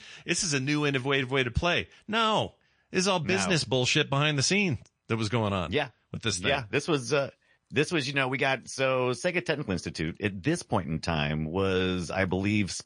this is a new innovative way to play no this is all business no. bullshit behind the scene that was going on yeah with this thing yeah this was uh, this was you know we got so sega technical institute at this point in time was i believe